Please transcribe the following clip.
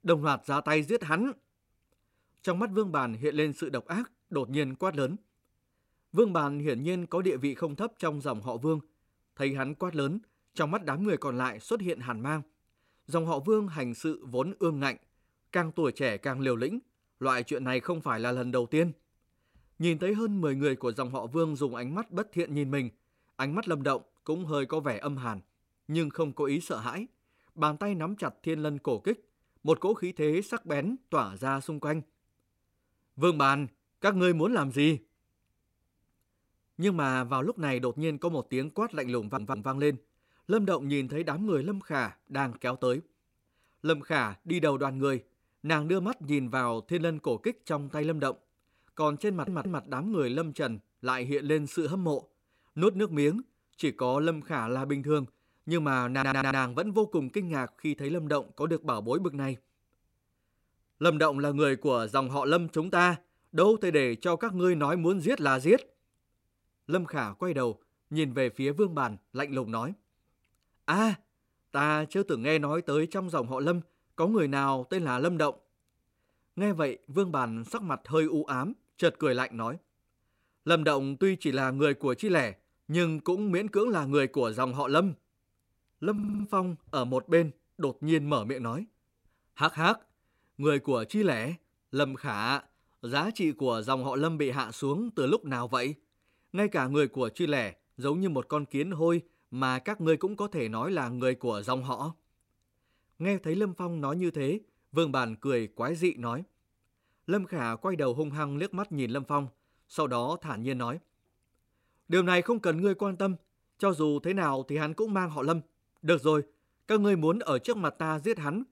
đồng loạt ra tay giết hắn. Trong mắt Vương Bàn hiện lên sự độc ác, đột nhiên quát lớn: Vương Bàn hiển nhiên có địa vị không thấp trong dòng họ Vương. Thấy hắn quát lớn, trong mắt đám người còn lại xuất hiện hàn mang. Dòng họ Vương hành sự vốn ương ngạnh, càng tuổi trẻ càng liều lĩnh. Loại chuyện này không phải là lần đầu tiên. Nhìn thấy hơn 10 người của dòng họ Vương dùng ánh mắt bất thiện nhìn mình. Ánh mắt lâm động cũng hơi có vẻ âm hàn, nhưng không có ý sợ hãi. Bàn tay nắm chặt thiên lân cổ kích, một cỗ khí thế sắc bén tỏa ra xung quanh. Vương Bàn, các ngươi muốn làm gì? Nhưng mà vào lúc này đột nhiên có một tiếng quát lạnh lùng vang lên. Lâm Động nhìn thấy đám người Lâm Khả đang kéo tới. Lâm Khả đi đầu đoàn người, nàng đưa mắt nhìn vào Thiên Lân cổ kích trong tay Lâm Động, còn trên mặt đám người Lâm Trần lại hiện lên sự hâm mộ. Nuốt nước miếng, chỉ có Lâm Khả là bình thường, nhưng mà nàng vẫn vô cùng kinh ngạc khi thấy Lâm Động có được bảo bối bực này. Lâm Động là người của dòng họ Lâm chúng ta, đâu thể để cho các ngươi nói muốn giết là giết. Lâm Khả quay đầu, nhìn về phía vương bàn, lạnh lùng nói. À, ta chưa từng nghe nói tới trong dòng họ Lâm, có người nào tên là Lâm Động. Nghe vậy, vương bàn sắc mặt hơi u ám, chợt cười lạnh nói. Lâm Động tuy chỉ là người của chi lẻ, nhưng cũng miễn cưỡng là người của dòng họ Lâm. Lâm Phong ở một bên, đột nhiên mở miệng nói. Hắc hắc, người của chi lẻ, Lâm Khả, giá trị của dòng họ Lâm bị hạ xuống từ lúc nào vậy? ngay cả người của truy lẻ giống như một con kiến hôi mà các ngươi cũng có thể nói là người của dòng họ nghe thấy lâm phong nói như thế vương bàn cười quái dị nói lâm khả quay đầu hung hăng liếc mắt nhìn lâm phong sau đó thản nhiên nói điều này không cần ngươi quan tâm cho dù thế nào thì hắn cũng mang họ lâm được rồi các ngươi muốn ở trước mặt ta giết hắn